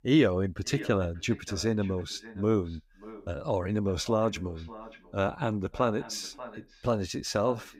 Io, in particular, Jupiter's innermost moon uh, or innermost large moon. Uh, and the planets, planet itself,